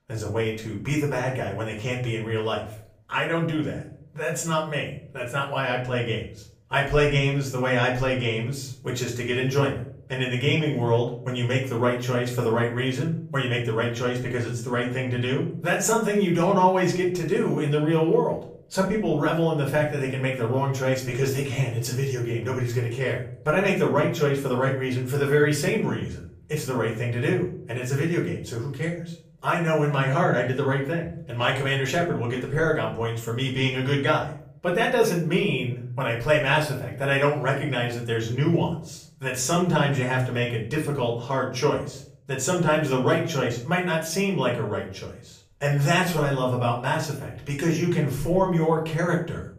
as a way to be the bad guy when they can't be in real life. I don't do that. That's not me. That's not why I play games. I play games the way I play games, which is to get enjoyment. And in the gaming world, when you make the right choice for the right reason, or you make the right choice because it's the right thing to do, that's something you don't always get to do in the real world. Some people revel in the fact that they can make the wrong choice because they can. It's a video game. Nobody's going to care. But I make the right choice for the right reason for the very same reason. It's the right thing to do. And it's a video game, so who cares? I know in my heart I did the right thing, and my Commander Shepard will get the Paragon Points for me being a good guy. But that doesn't mean, when I play Mass Effect, that I don't recognize that there's nuance, that sometimes you have to make a difficult, hard choice, that sometimes the right choice might not seem like a right choice. And that's what I love about Mass Effect, because you can form your character